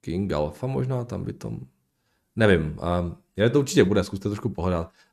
King Alpha možná, tam by to... Nevím, um, já to určitě bude, zkuste trošku pohledat.